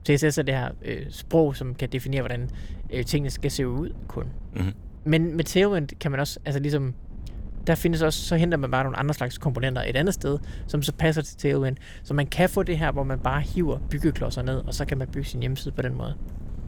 CSS er det her øh, sprog, som kan definere, hvordan øh, tingene skal se ud. kun. Mm-hmm. Men med Tailwind kan man også, altså ligesom der findes også, så henter man bare nogle andre slags komponenter et andet sted, som så passer til Tailwind. Så man kan få det her, hvor man bare hiver byggeklodser ned, og så kan man bygge sin hjemmeside på den måde.